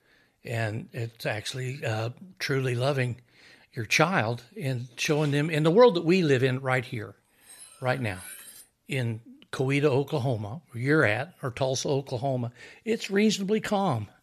and it's actually uh, truly loving your child and showing them in the world that we live in right here, right now in coita, oklahoma, where you're at, or tulsa, oklahoma, it's reasonably calm.